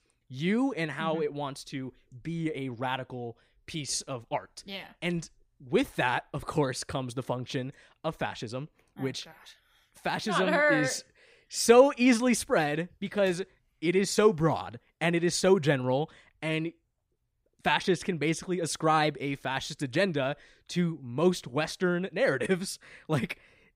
you and how mm-hmm. it wants to be a radical piece of art. Yeah. And with that, of course, comes the function of fascism, oh, which gosh. fascism is so easily spread because it is so broad and it is so general and Fascists can basically ascribe a fascist agenda to most Western narratives. like